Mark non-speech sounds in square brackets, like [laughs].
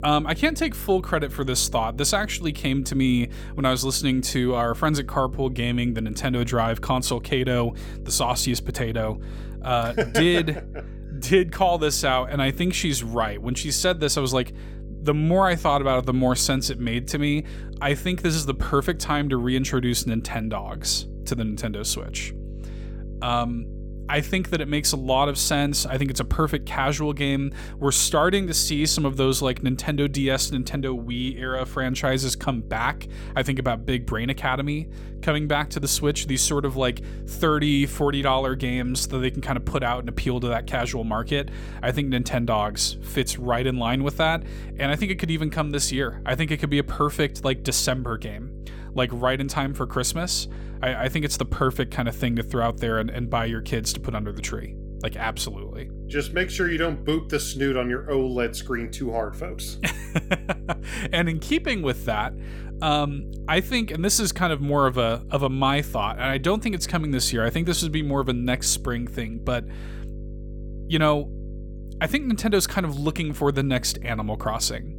I can't take full credit for this thought. This actually came to me when I was listening to our friends at Carpool Gaming, the Nintendo Drive Console Cato, the Sauciest Potato uh, [laughs] did did call this out, and I think she's right. When she said this, I was like, the more I thought about it, the more sense it made to me. I think this is the perfect time to reintroduce Nintendo Dogs to the Nintendo Switch. Um i think that it makes a lot of sense i think it's a perfect casual game we're starting to see some of those like nintendo ds nintendo wii era franchises come back i think about big brain academy coming back to the switch these sort of like $30 $40 games that they can kind of put out and appeal to that casual market i think nintendo dogs fits right in line with that and i think it could even come this year i think it could be a perfect like december game like right in time for christmas I, I think it's the perfect kind of thing to throw out there and, and buy your kids to put under the tree. Like absolutely. Just make sure you don't boot the snoot on your OLED screen too hard, folks. [laughs] and in keeping with that, um, I think, and this is kind of more of a of a my thought, and I don't think it's coming this year. I think this would be more of a next spring thing, but you know, I think Nintendo's kind of looking for the next Animal Crossing.